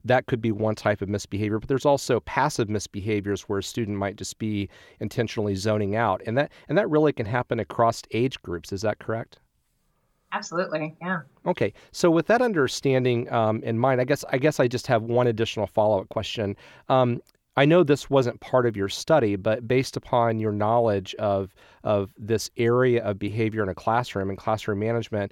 that could be one type of misbehavior but there's also passive misbehaviors where a student might might just be intentionally zoning out and that and that really can happen across age groups is that correct absolutely yeah okay so with that understanding um, in mind i guess i guess i just have one additional follow-up question um, I know this wasn't part of your study, but based upon your knowledge of of this area of behavior in a classroom and classroom management,